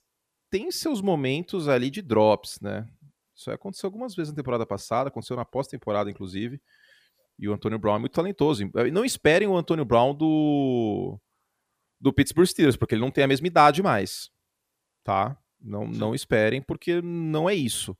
tem seus momentos ali de drops, né? Isso aconteceu algumas vezes na temporada passada, aconteceu na pós-temporada, inclusive. E o Antonio Brown é muito talentoso. Não esperem o Antonio Brown do, do Pittsburgh Steelers, porque ele não tem a mesma idade mais. Tá? Não, não esperem porque não é isso.